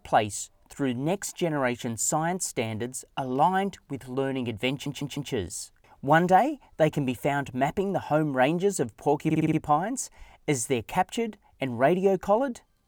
place through next generation science standards aligned with learning adventures. One day, they can be found mapping the home ranges of porcupines as they're captured and radio collared.